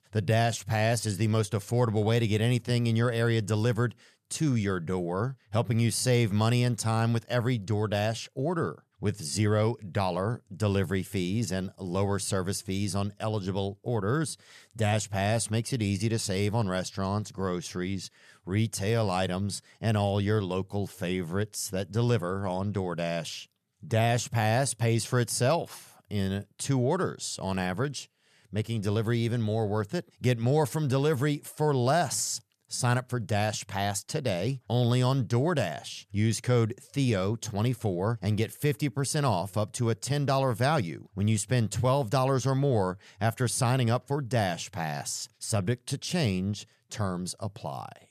The Dash Pass is the most affordable way to get anything in your area delivered to your door, helping you save money and time with every DoorDash order. With zero dollar delivery fees and lower service fees on eligible orders, Dash makes it easy to save on restaurants, groceries, retail items, and all your local favorites that deliver on DoorDash. Dash Pass pays for itself in two orders on average, making delivery even more worth it. Get more from delivery for less. Sign up for Dash Pass today, only on DoorDash. Use Code TheO 24 and get 50 percent off up to a $10 value when you spend 12 dollars or more after signing up for Dash Pass. Subject to change, terms apply.